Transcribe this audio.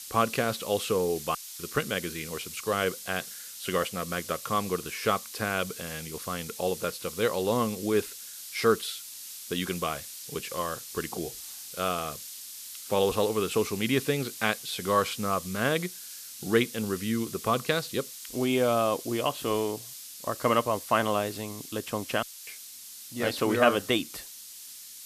podcast. Also, buy the print magazine or subscribe at cigarsnobmag.com. dot Go to the shop tab, and you'll find all of that stuff there, along with shirts that you can buy. Which are pretty cool. Uh, follow us all over the social media things at Cigar Snob Mag. Rate and review the podcast. Yep, we uh, we also are coming up on finalizing Le Chong Challenge. Yeah, right? so we, we have a date.